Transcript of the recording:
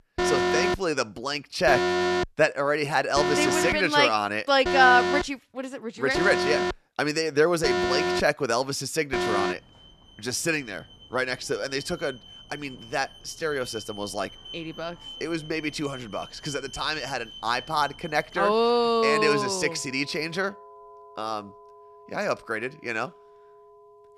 So thankfully, the blank check that already had Elvis's they signature like, on it, like uh Richie, what is it, Richie, Richie Rich? Rich? Yeah, I mean, they, there was a blank check with Elvis's signature on it, just sitting there right next to. And they took a. I mean, that stereo system was like eighty bucks. It was maybe two hundred bucks because at the time it had an iPod connector oh. and it was a six CD changer. Um, yeah, I upgraded, you know